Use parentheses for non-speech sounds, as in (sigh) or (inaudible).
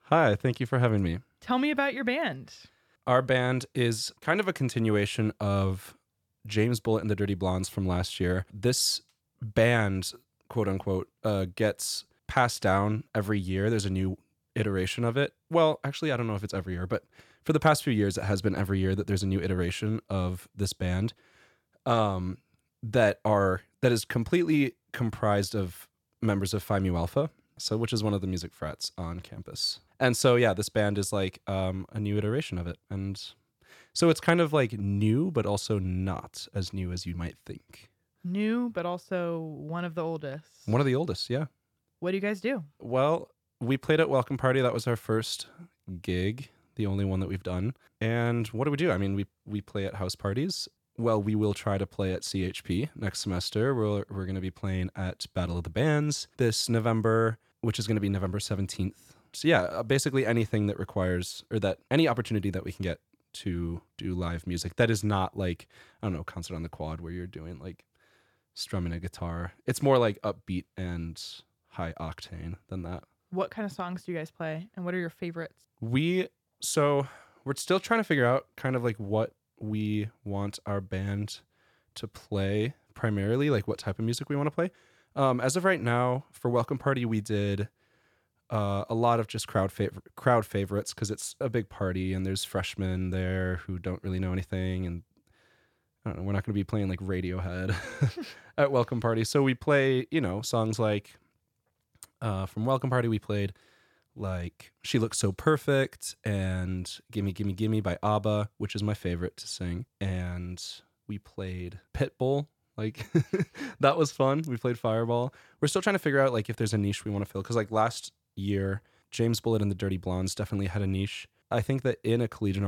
Hi, thank you for having me. Tell me about your band. Our band is kind of a continuation of James Bullet and the Dirty Blondes from last year. This band "Quote unquote," uh, gets passed down every year. There's a new iteration of it. Well, actually, I don't know if it's every year, but for the past few years, it has been every year that there's a new iteration of this band um, that are that is completely comprised of members of Phi Mu Alpha. So, which is one of the music frats on campus. And so, yeah, this band is like um, a new iteration of it, and so it's kind of like new, but also not as new as you might think new but also one of the oldest one of the oldest yeah what do you guys do well we played at welcome party that was our first gig the only one that we've done and what do we do i mean we we play at house parties well we will try to play at chp next semester we we're, we're gonna be playing at battle of the bands this November which is going to be November 17th so yeah basically anything that requires or that any opportunity that we can get to do live music that is not like i don't know concert on the quad where you're doing like strumming a guitar. It's more like upbeat and high octane than that. What kind of songs do you guys play and what are your favorites? We so we're still trying to figure out kind of like what we want our band to play primarily, like what type of music we want to play. Um as of right now for welcome party we did uh a lot of just crowd favor- crowd favorites cuz it's a big party and there's freshmen there who don't really know anything and I don't know, We're not going to be playing like Radiohead (laughs) at Welcome Party, so we play, you know, songs like uh, from Welcome Party. We played like "She Looks So Perfect" and "Gimme, Gimme, Gimme" by Abba, which is my favorite to sing. And we played Pitbull, like (laughs) that was fun. We played Fireball. We're still trying to figure out like if there's a niche we want to fill because like last year, James Bullet and the Dirty Blondes definitely had a niche. I think that in a Collegian